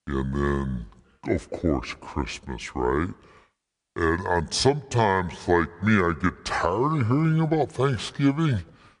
and then of course christmas right and, and sometimes like me i get tired of hearing about thanksgiving